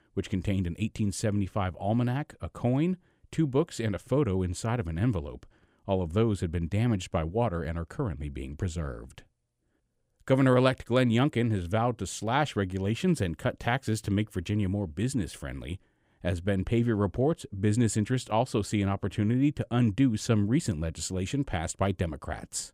which contained an 1875 almanac, a coin, two books, and a photo inside of an envelope. All of those had been damaged by water and are currently being preserved. Governor elect Glenn Youngkin has vowed to slash regulations and cut taxes to make Virginia more business friendly. As Ben Pavia reports, business interests also see an opportunity to undo some recent legislation passed by Democrats.